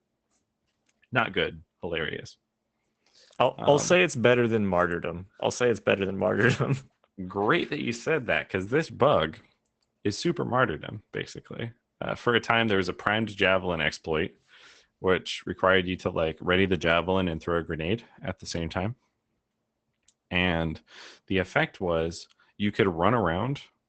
Not good. Hilarious. I'll, um, I'll say it's better than martyrdom. I'll say it's better than martyrdom. Great that you said that because this bug is super martyrdom, basically. Uh, for a time, there was a primed javelin exploit, which required you to like ready the javelin and throw a grenade at the same time. And the effect was you could run around.